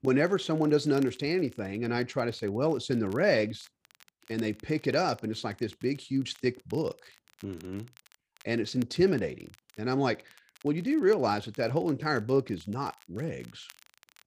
whenever someone doesn't understand anything and I try to say, well, it's in the regs, and they pick it up and it's like this big, huge, thick book, mm-hmm. and it's intimidating. And I'm like, well, you do realize that that whole entire book is not regs.